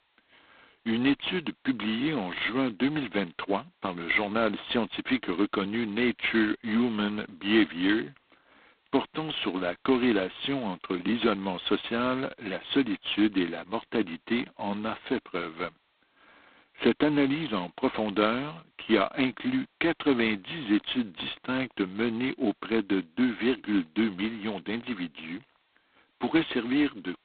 Une étude publiée en juin 2023 par le journal scientifique reconnu Nature Human Behavior, portant sur la corrélation entre l'isolement social, la solitude et la mortalité, en a fait preuve. Cette analyse en profondeur, qui a inclus 90 études distinctes menées auprès de 2,2 millions d'individus, pourrait servir de